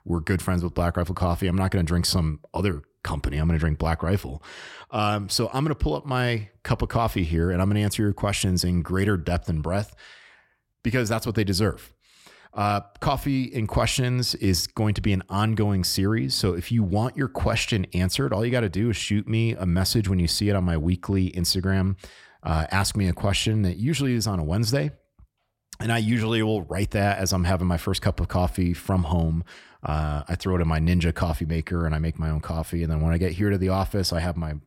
we're good friends with black rifle coffee i'm not going to drink some other Company. I'm going to drink Black Rifle. Um, so I'm going to pull up my cup of coffee here and I'm going to answer your questions in greater depth and breadth because that's what they deserve. Uh, coffee and Questions is going to be an ongoing series. So if you want your question answered, all you got to do is shoot me a message when you see it on my weekly Instagram. Uh, ask me a question that usually is on a Wednesday. And I usually will write that as I'm having my first cup of coffee from home. Uh, I throw it in my Ninja coffee maker and I make my own coffee. And then when I get here to the office, I have my